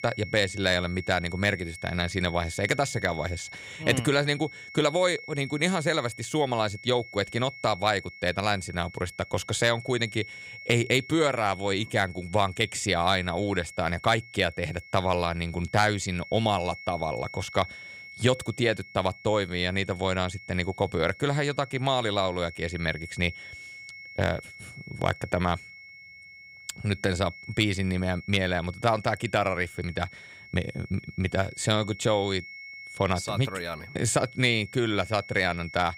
ja B, sillä ei ole mitään merkitystä enää siinä vaiheessa, eikä tässäkään vaiheessa. Mm. Että kyllä, kyllä, voi niin kuin ihan selvästi suomalaiset joukkueetkin ottaa vaikutteita länsinaapurista, koska se on kuitenkin, ei, ei pyörää voi ikään kuin vaan keksiä aina uudestaan ja kaikkea tehdä tavallaan niin kuin täysin omalla tavalla, koska jotkut tietyt tavat toimii ja niitä voidaan sitten niin kuin kopioida. Kyllähän jotakin maalilaulujakin esimerkiksi, niin ö, vaikka tämä nyt en saa piisin nimeä mieleen, mutta tämä on tämä kitarariffi, mitä, mitä, mitä, se on kuin Joey Fonat. Satriani. Mit, sat, niin, kyllä, Satrian on tämä.